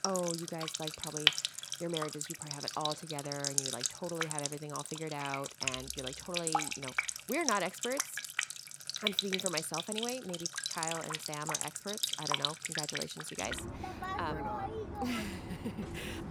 Oh, you guys like probably your marriages, you probably have it all together and you like totally have everything all figured out. And you're like totally, you know, we're not experts. I'm speaking for myself anyway. Maybe Kyle and Sam are experts. I don't know. Congratulations, you guys. Um, we're not.